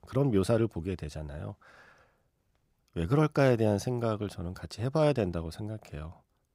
그런 묘사를 보게 되잖아요. 왜 그럴까에 대한 생각을 저는 같이 해봐야 된다고 생각해요.